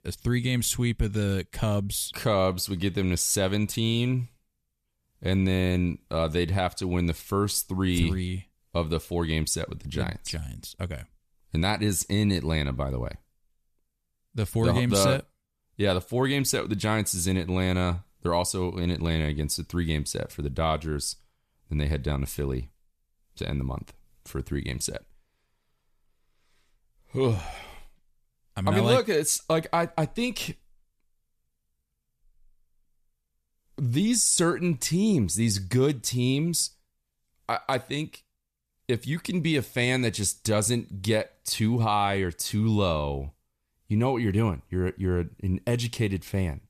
A three game sweep of the Cubs. Cubs would get them to seventeen, and then uh, they'd have to win the first three, three of the four game set with the Giants. The Giants, okay. And that is in Atlanta, by the way. The four the, game the, set. Yeah, the four game set with the Giants is in Atlanta. They're also in Atlanta against the three game set for the Dodgers. Then they head down to Philly to end the month. For a three-game set, I mean, I look—it's like, it's like I, I think these certain teams, these good teams, I, I think if you can be a fan that just doesn't get too high or too low, you know what you're doing. You're—you're you're an educated fan,